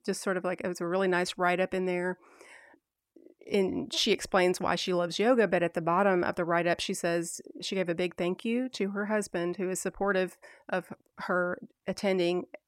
just sort of like it was a really nice write-up in there and she explains why she loves yoga but at the bottom of the write-up she says she gave a big thank you to her husband who is supportive of her attending